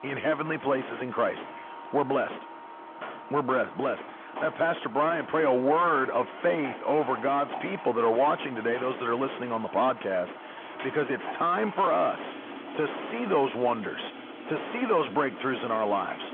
in heavenly places in Christ. We're blessed. We're blessed. I we have Pastor Brian pray a word of faith over God's people that are watching today, those that are listening on the podcast, because it's time for us to see those wonders, to see those breakthroughs in our lives,